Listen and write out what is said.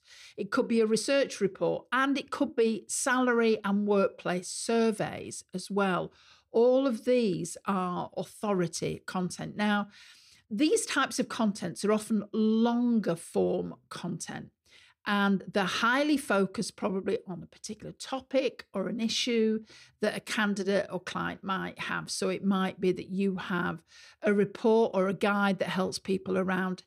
It could be a research report and it could be salary and workplace surveys as well. All of these are authority content. Now, these types of contents are often longer form content. And they're highly focused probably on a particular topic or an issue that a candidate or client might have. So it might be that you have a report or a guide that helps people around